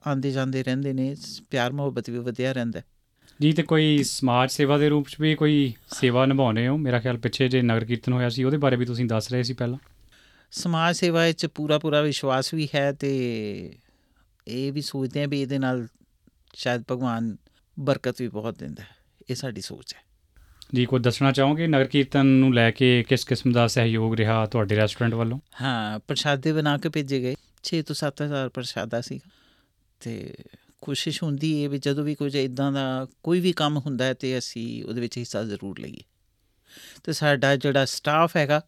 ਜਾਂਦੇ ਰਹਿੰਦੇ ਨੇ ਪਿਆਰ ਮੁਹੱਬਤ ਵੀ ਵਧਿਆ ਰਹਿੰਦਾ ਜੀ ਤੇ ਕੋਈ ਸਮਾਜ ਸੇਵਾ ਦੇ ਰੂਪ ਵਿੱਚ ਵੀ ਕੋਈ ਸੇਵਾ ਨਿਭਾਉਨੇ ਹੋ ਮੇਰਾ خیال ਪਿੱਛੇ ਜੇ ਨਗਰ ਕੀਰਤਨ ਹੋਇਆ ਸੀ ਉਹਦੇ ਬਾਰੇ ਵੀ ਤੁਸੀਂ ਦੱਸ ਰਹੇ ਸੀ ਪਹਿਲਾਂ ਸਮਾਜ ਸੇਵਾ ਵਿੱਚ ਪੂਰਾ ਪੂਰਾ ਵਿਸ਼ਵਾਸ ਵੀ ਹੈ ਤੇ ਏ ਵੀ ਸੋਚਦੇ ਆਂ ਵੀ ਇਹਦੇ ਨਾਲ ਸ਼ਾਇਦ ਭਗਵਾਨ ਬਰਕਤ ਵੀ ਬਹੁਤ ਦਿੰਦਾ ਹੈ ਇਹ ਸਾਡੀ ਸੋਚ ਹੈ ਜੀ ਕੋਈ ਦੱਸਣਾ ਚਾਹੂਂ ਕਿ ਨਗਰ ਕੀਰਤਨ ਨੂੰ ਲੈ ਕੇ ਕਿਸ ਕਿਸਮ ਦਾ ਸਹਿਯੋਗ ਰਿਹਾ ਤੁਹਾਡੇ ਰੈਸਟੋਰੈਂਟ ਵੱਲੋਂ ਹਾਂ ਪ੍ਰਸ਼ਾਦ ਦੇ ਬਣਾ ਕੇ ਭੇਜੇ ਗਏ 6 ਤੋਂ 7 ਹਜ਼ਾਰ ਪ੍ਰਸ਼ਾਦਾ ਸੀ ਤੇ ਕੋਸ਼ਿਸ਼ ਹੁੰਦੀ ਹੈ ਵੀ ਜਦੋਂ ਵੀ ਕੁਝ ਇਦਾਂ ਦਾ ਕੋਈ ਵੀ ਕੰਮ ਹੁੰਦਾ ਹੈ ਤੇ ਅਸੀਂ ਉਹਦੇ ਵਿੱਚ ਹਿੱਸਾ ਜ਼ਰੂਰ ਲਈਏ ਤੇ ਸਾਡਾ ਜਿਹੜਾ ਸਟਾਫ ਹੈਗਾ